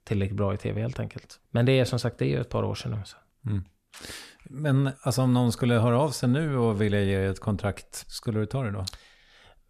tillräckligt bra i tv, helt enkelt. Men det är som sagt, det är ju ett par år sedan nu. Så. Mm. Men alltså om någon skulle höra av sig nu och vilja ge ett kontrakt, skulle du ta det då?